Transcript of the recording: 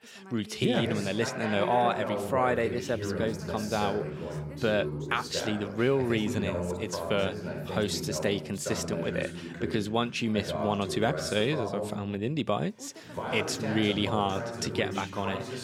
routine yeah. when they listen listening. They know, oh, every Friday this episode comes out, but. Actually, the real reason is it's for hosts to stay consistent with it. Because once you miss one or two episodes, as I found with Indie bites it's really hard to get back on it.